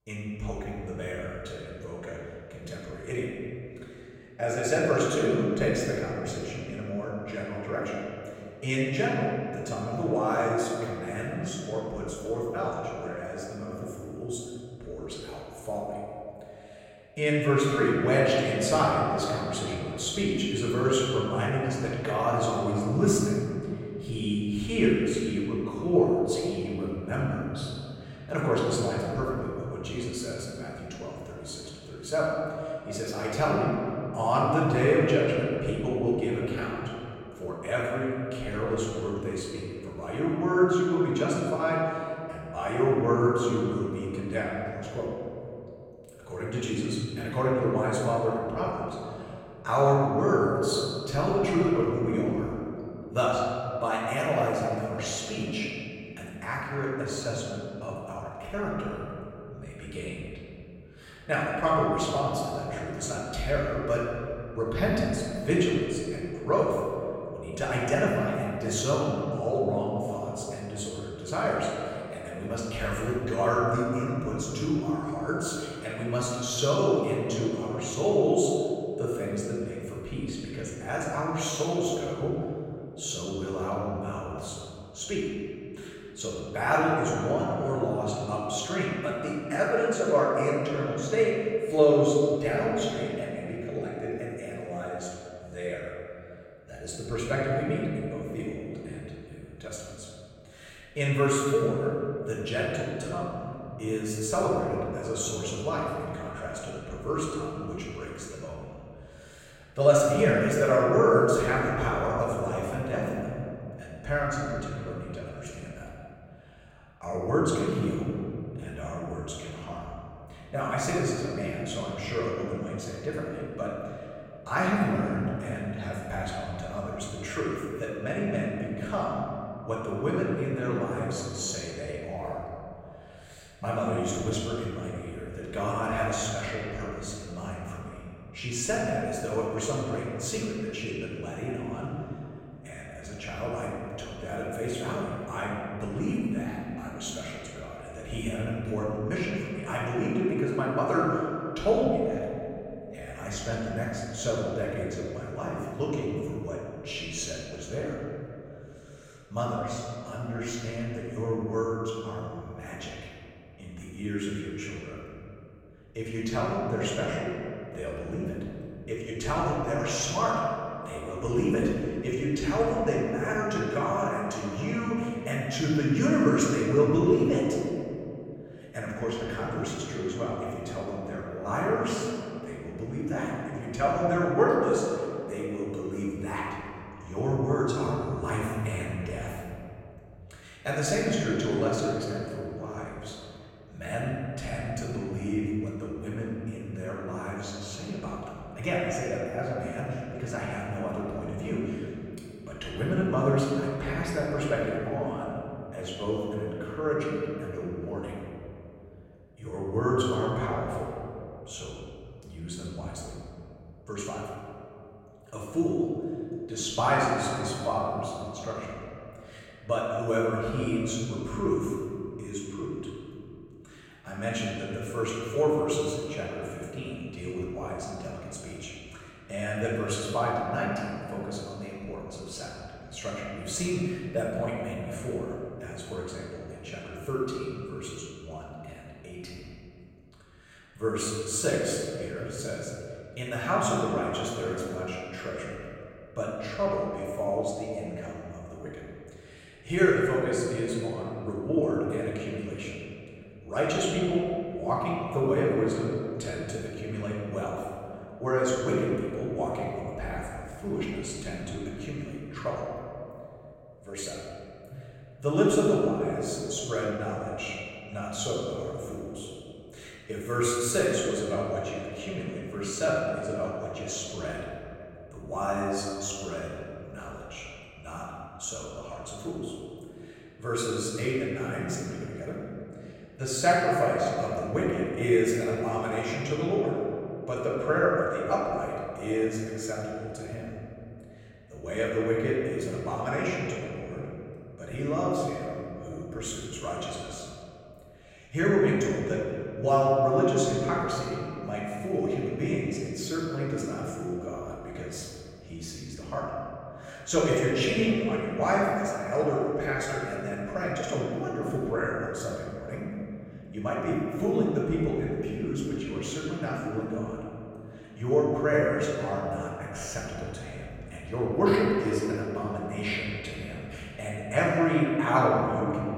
in poking the bear, to invoke a contemporary idiom. As I said, verse 2 takes the conversation in a more general direction. In general, the tongue of the wise commands or puts forth knowledge, whereas the mouth of fools pours out folly. In verse 3, wedged inside this conversation about speech is a verse reminding us that God is always listening. He hears, he records, he remembers. And of course this lines up perfectly with what Jesus says in Matthew 12:36 to 37. He says, "I tell you, on the day of judgment people will give account for every careless word they speak, for by your words you will be justified and by your words you will be condemned." Close quote. According to Jesus, and according to the wise father in Proverbs, our words tell the truth about who we are. Thus, by analyzing our speech, an accurate assessment of our character may be gained. Now, the proper response to that truth is not terror, but repentance, vigilance, and growth. We need to identify and disown all wrong thoughts and disordered desires. And then we must carefully guard the inputs to our hearts, and we must sow into our souls the things that make for peace. Because as our souls go, so will our mouths speak. So the battle is won or lost upstream, but the evidence of our internal state flows downstream and may be collected and analyzed there. That is the perspective we meet in both the Old and New Testaments. In verse 4, the gentle tongue is celebrated as a source of life, in contrast to the perverse tongue, which breaks the bone. The lesson here is that our words have the power of life and death in them, and parents in particular need to understand that. Our words can heal, and our words can harm. Now, I say this as a man, so I'm sure a woman might say it differently, but. I have learned and have passed on to others the truth that many men become what the women in their lives say they are. My mother used to whisper in my ear that God had a special purpose in mind for me. She said that as though it were some great secret that she had been let in on. And as a child, I took that at face value. I believed that I was special to God and that He had an important mission for me. I believed it because my mother told me that. And I spent the next several decades of my life looking for what she said was there. Mothers, understand that your words are magic in the ears of your children. If you tell them they're special, they'll believe it. If you tell them they're smart, they will believe it. If you tell them they matter to God and to you and to the universe, they will believe it. And of course, the converse is true as well. If you tell them they're liars, they will believe that. If you tell them they're worthless, they will believe that. Your words are life and death. And the same is true to a lesser extent for wives. Men tend to believe what the women in their lives say about them. Again, I say that as a man because I have no other point of view. But to women and mothers, I pass that perspective on as both an encouragement and a warning. Your words are powerful. So Use them wisely. Verse 5. A fool despises his father's instruction, but whoever heeds reproof is prudent. I mentioned that the first four verses in chapter 15 deal with wise and delicate speech, and that verses 5 to 19 focus on the importance of sound instruction. We've seen that point made before, as, for example, in chapter 13, verses 1 and 18. Verse 6 here says, In the house of the righteous there is much treasure, but trouble befalls the income of the wicked. Here the focus is on reward and accumulation. Righteous people walking the way of wisdom tend to accumulate wealth, whereas wicked people walking on the path of foolishness tend to accumulate trouble. Verse 7 The lips of the wise spread knowledge, not so the heart of fools. If verse 6 was about what you accumulate, verse 7 is about what you spread. The wise spread knowledge, not so the hearts of fools. Verses 8 and 9 seem to go together. The sacrifice of the wicked is an abomination to the Lord, but the prayer of the upright is acceptable to him. The way of the wicked is an abomination to the Lord, but he loves him who pursues righteousness. Here we're being told that while religious hypocrisy might fool human beings, it certainly does not fool God because He sees the heart. So if you're cheating on your wife as an elder or pastor and then praying just a wonderful prayer on Sunday morning, you might be fooling the people in the pews, but you are certainly not fooling God. Your prayers are not acceptable to him, and your worship is an abomination to him, and every hour you